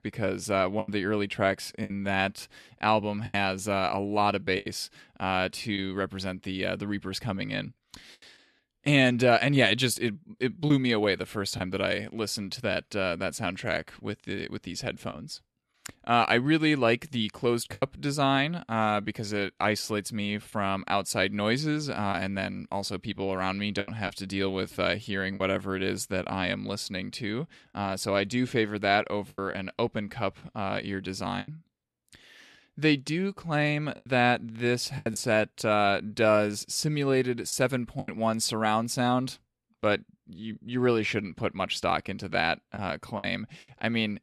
because uh, one of the early tracks in that album has uh, a lot of bass uh, to represent the uh, the Reapers coming in, and, uh, and yeah, it just it, it blew me away the first time that I listened to that, uh, that soundtrack with, the, with these headphones. Uh, I really like the closed cup design uh, because it isolates me from outside noises, uh, and then also people around me don't have to deal with uh, hearing whatever it is that I am listening to. Uh, so I do favor that over an open cup uh, ear design. They do claim that this headset uh, does simulated 7.1 surround sound, but. You, you really shouldn't put much stock into that uh, claim i mean